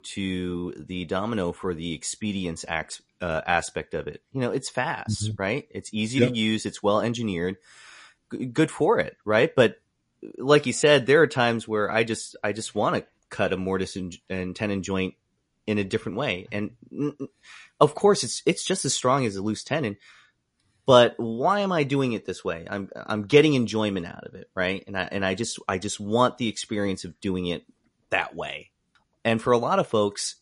to the domino for the expedience ac- uh, aspect of it you know it's fast mm-hmm. right it's easy yep. to use it's well engineered G- good for it right but like you said there are times where i just i just want to Cut a mortise and tenon joint in a different way, and of course it's it's just as strong as a loose tenon. But why am I doing it this way? I'm I'm getting enjoyment out of it, right? And I and I just I just want the experience of doing it that way. And for a lot of folks,